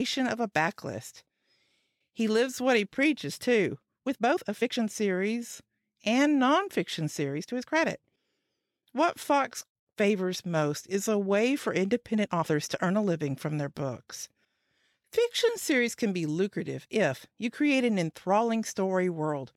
of a backlist. He lives what he preaches too, with both a fiction series and nonfiction series to his credit. What Fox. Favors most is a way for independent authors to earn a living from their books. Fiction series can be lucrative if, you create an enthralling story world,